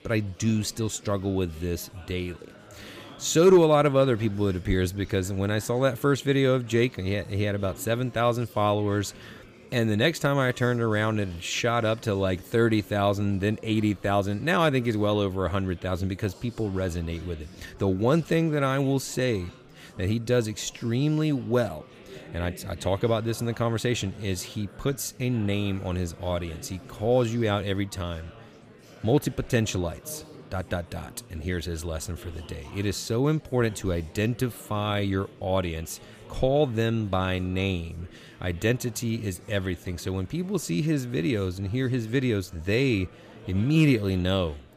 but I do still struggle with this daily. So do a lot of other people, it appears, because when I saw that first video of Jake, he had, he had about seven thousand followers. And the next time I turned around, it shot up to like 30,000, then 80,000. Now I think he's well over 100,000 because people resonate with it. The one thing that I will say that he does extremely well, and I, t- I talk about this in the conversation, is he puts a name on his audience. He calls you out every time. Multipotentialites. Dot, dot, dot. And here's his lesson for the day. It is so important to identify your audience, call them by name. Identity is everything. So when people see his videos and hear his videos, they immediately know